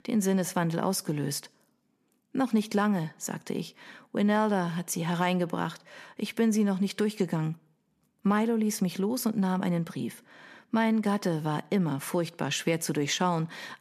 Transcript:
den Sinneswandel ausgelöst. Noch nicht lange, sagte ich. Winelda hat sie hereingebracht. Ich bin sie noch nicht durchgegangen. Milo ließ mich los und nahm einen Brief. Mein Gatte war immer furchtbar schwer zu durchschauen,